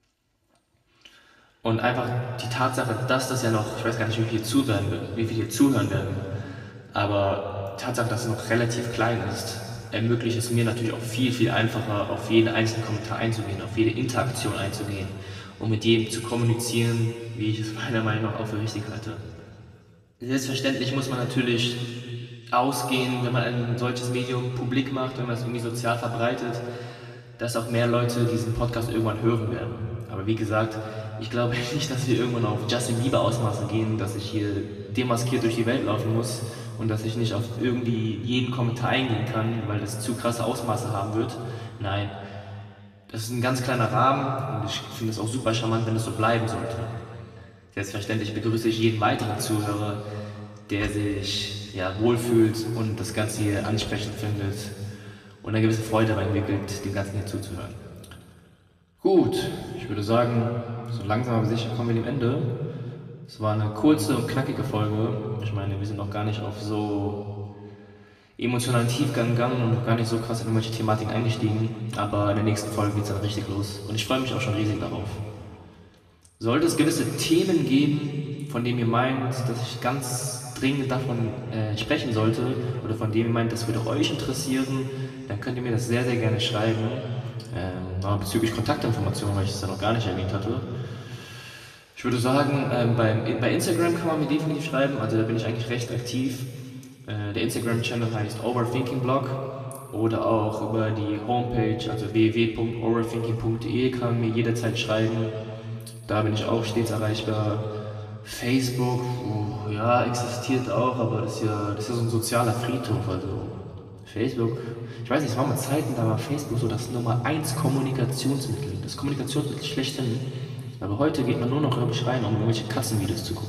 Und einfach die Tatsache, dass das ja noch, ich weiß gar nicht, wie viel hier, zu hier zuhören werden, aber die Tatsache, dass es noch relativ klein ist, ermöglicht es mir natürlich auch viel, viel einfacher auf jeden einzelnen Kommentar einzugehen, auf jede Interaktion einzugehen und um mit jedem zu kommunizieren, wie ich es meiner Meinung nach auch für richtig halte. Selbstverständlich muss man natürlich ausgehen, wenn man ein solches Medium publik macht, wenn man es irgendwie sozial verbreitet dass auch mehr Leute diesen Podcast irgendwann hören werden. Aber wie gesagt, ich glaube nicht, dass wir irgendwann auf Justin Bieber-Ausmaße gehen, dass ich hier demaskiert durch die Welt laufen muss und dass ich nicht auf irgendwie jeden Kommentar eingehen kann, weil das zu krasse Ausmaße haben wird. Nein, das ist ein ganz kleiner Rahmen und ich finde es auch super charmant, wenn es so bleiben sollte. Selbstverständlich begrüße ich jeden weiteren Zuhörer, der sich ja wohlfühlt und das Ganze hier ansprechend findet. Und eine gewisse Freude dabei entwickelt, dem Ganzen hier zuzuhören. Gut, ich würde sagen, so langsam aber sicher kommen wir dem Ende. Es war eine kurze und knackige Folge. Ich meine, wir sind noch gar nicht auf so emotionalen Tiefgang gegangen und noch gar nicht so krass in irgendwelche Thematiken eingestiegen. Aber in der nächsten Folge geht es dann richtig los. Und ich freue mich auch schon riesig darauf. Sollte es gewisse Themen geben von dem ihr meint, dass ich ganz dringend davon äh, sprechen sollte oder von dem ihr meint, das würde euch interessieren, dann könnt ihr mir das sehr, sehr gerne schreiben. Ähm, noch bezüglich Kontaktinformationen, weil ich das ja noch gar nicht erwähnt hatte. Ich würde sagen, ähm, beim, bei Instagram kann man mir definitiv schreiben, also da bin ich eigentlich recht aktiv. Äh, der Instagram-Channel heißt overthinkingblog oder auch über die Homepage, also www.overthinking.de kann man mir jederzeit schreiben. Da bin ich auch stets erreichbar, Facebook uh, ja existiert auch, aber das ist ja das ist ja so ein sozialer Friedhof. Also Facebook, ich weiß nicht, es waren mal Zeiten, da war Facebook so das Nummer eins Kommunikationsmittel. Das Kommunikationsmittel schlechthin. Aber heute geht man nur noch glaub ich, rein, um irgendwelche Katzenvideos zu